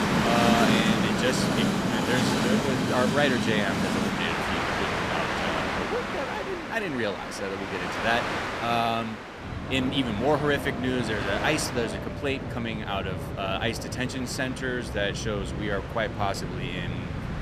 and it just it, it, there's there, with our writer JM has illuminated a few things about uh, her work that I didn't I didn't realize so that we'll get into that um in even more horrific news there's a ice there's a complaint coming out of uh, ice detention centers that shows we are quite possibly in